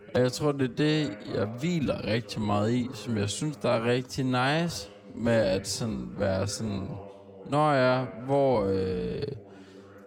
og jeg tror, det er det, jeg hviler rigtig meget i, som jeg synes, der er rigtig nice med at sådan være sådan, nå ja, hvor, øh,